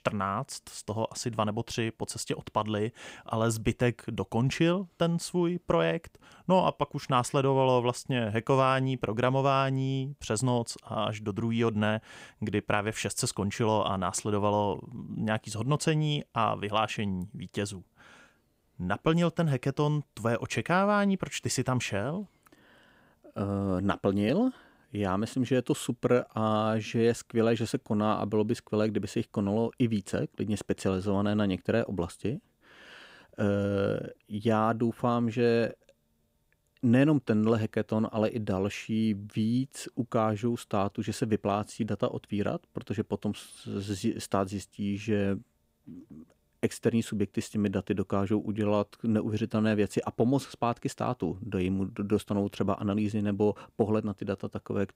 z toho asi dva nebo tři po cestě odpadly, ale zbytek dokončil ten svůj projekt, no a pak už následovalo vlastně hackování, programování přes noc a až do druhého dne, kdy právě v skončilo a následovalo nějaký zhodnocení a vyhlášení vítězů. Naplnil ten heketon tvoje očekávání? Proč ty si tam šel? Naplnil. Já myslím, že je to super a že je skvělé, že se koná a bylo by skvělé, kdyby se jich konalo i více, klidně specializované na některé oblasti. Já doufám, že nejenom tenhle heketon, ale i další víc ukážou státu, že se vyplácí data otvírat, protože potom stát zjistí, že externí subjekty s těmi daty dokážou udělat neuvěřitelné věci a pomoct zpátky státu. Dojímu dostanou třeba analýzy nebo pohled na ty data takové,